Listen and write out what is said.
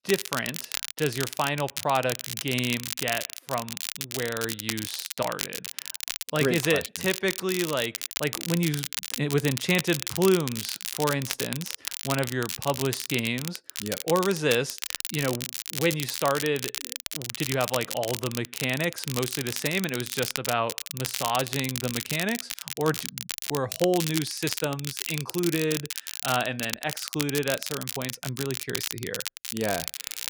different. Does your final product game get from where you started? Like, Great is question. it typically like, like when you, with Enchanted Plumes, for instance, one of your published games, yep. or Resist, you know, when you started, did you have like all the mechanics mostly the same and it was just about massaging the mechanics or were whole new systems included uh, and then excluded at certain points? I'm really curious to hear. Yeah.